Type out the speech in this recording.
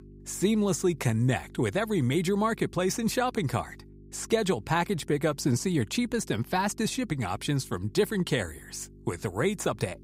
seamlessly connect with every major marketplace and shopping cart. Schedule package pickups and see your cheapest and fastest shipping options from different carriers. With rates up to